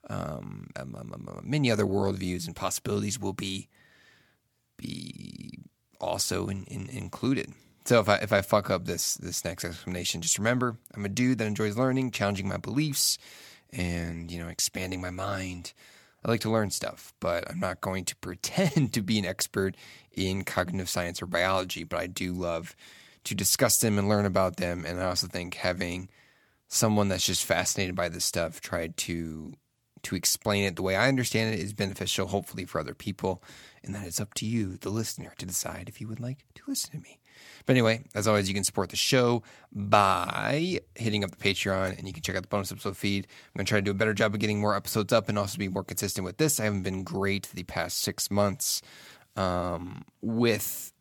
um, I'm, I'm, I'm, many other worldviews and possibilities will be be also in, in, included. So if I if I fuck up this this next explanation, just remember I'm a dude that enjoys learning, challenging my beliefs, and you know expanding my mind. I like to learn stuff, but I'm not going to pretend to be an expert in cognitive science or biology, but I do love to discuss them and learn about them. And I also think having someone that's just fascinated by this stuff tried to. To explain it, the way I understand it is beneficial, hopefully for other people, and that it's up to you, the listener, to decide if you would like to listen to me. But anyway, as always, you can support the show by hitting up the Patreon, and you can check out the bonus episode feed. I'm gonna try to do a better job of getting more episodes up and also be more consistent with this. I haven't been great the past six months. Um, with